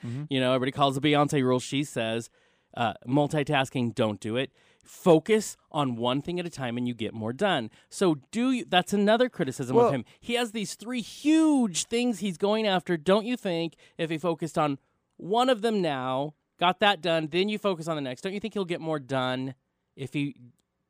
You know, everybody calls the Beyonce rule. She says, uh, multitasking don't do it. Focus on one thing at a time and you get more done. So, do you, that's another criticism well, of him. He has these three huge things he's going after. Don't you think if he focused on one of them now, got that done, then you focus on the next. Don't you think he'll get more done if he